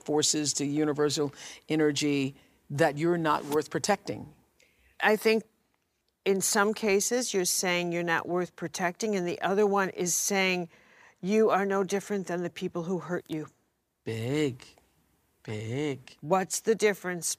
forces, to universal energy, that you're not worth protecting i think in some cases you're saying you're not worth protecting and the other one is saying you are no different than the people who hurt you big big what's the difference